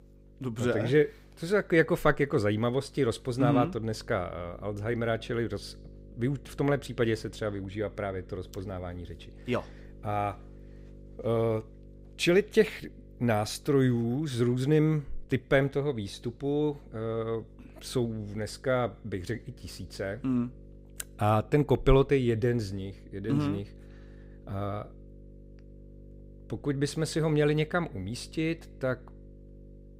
Dobře. No, takže to je jako, jako fakt jako zajímavosti rozpoznává mm-hmm. to dneska Alzheimera, čili roz, v tomhle případě se třeba využívá právě to rozpoznávání řeči. Jo. A Čili těch nástrojů s různým Typem toho výstupu uh, jsou dneska, bych řekl, i tisíce. Mm. A ten kopilot je jeden z nich jeden mm. z nich. Uh, pokud bychom si ho měli někam umístit, tak